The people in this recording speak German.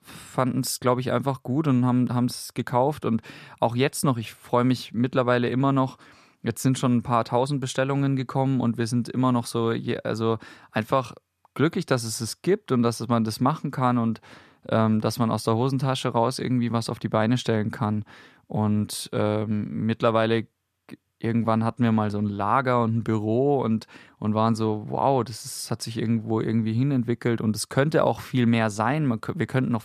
fanden es, glaube ich, einfach gut und haben es gekauft und auch jetzt noch, ich freue mich mittlerweile immer noch, jetzt sind schon ein paar tausend Bestellungen gekommen und wir sind immer noch so, also einfach glücklich, dass es es das gibt und dass man das machen kann und ähm, dass man aus der Hosentasche raus irgendwie was auf die Beine stellen kann und ähm, mittlerweile Irgendwann hatten wir mal so ein Lager und ein Büro und, und waren so wow das ist, hat sich irgendwo irgendwie hinentwickelt und es könnte auch viel mehr sein man, wir könnten